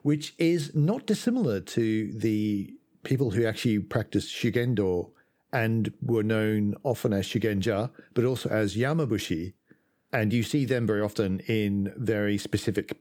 which is not dissimilar to the people who actually practice Shigendo and were known often as Shigenja, but also as Yamabushi. And you see them very often in very specific